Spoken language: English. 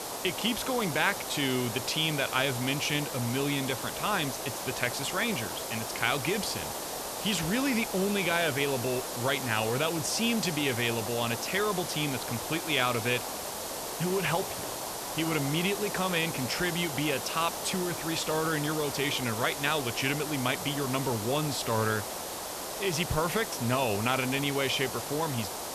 It keeps going back to the team that I have mentioned a million different times, it's the Texas Rangers and it's Kyle Gibson. He's really the only guy available right now or that would seem to be available on a terrible team that's completely out of it who would help you. He would immediately come in, contribute, be a top 2 or 3 starter in your rotation and right now legitimately might be your number 1 starter. Is he perfect? No, not in any way shape or form. He's